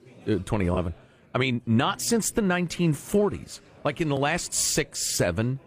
uh, 2011 I mean, not since the 1940s. Like in the last six, seven